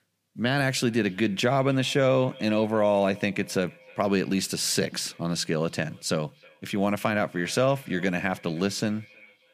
Matt actually did a good job on the show, and overall, I think it's a probably at least a six on a scale of ten so if you want to find out for yourself you're going to have to listen